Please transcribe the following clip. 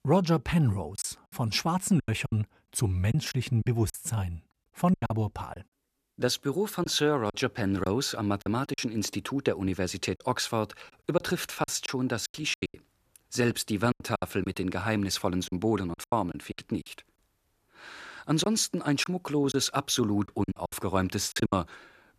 Roger Penrose von Schwarzen Löchern zum menschlichen Bewusstsein von Gabor Pahl Das Büro von Sir Roger Penrose am Mathematischen Institut der Universität Oxford übertrifft fast schon das Klischee. Selbst die Wandtafel mit den geheimnisvollen Symbolen und Formeln fehlt nicht. Ansonsten ein schmuckloses, absolut unaufgeräumtes Zimmer,